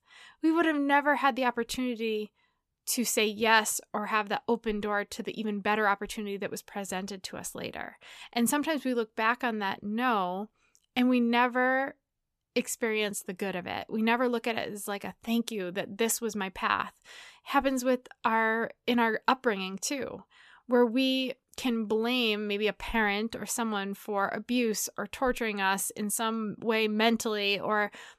we would have never had the opportunity to say yes or have that open door to the even better opportunity that was presented to us later. And sometimes we look back on that no and we never experience the good of it we never look at it as like a thank you that this was my path it happens with our in our upbringing too where we can blame maybe a parent or someone for abuse or torturing us in some way mentally or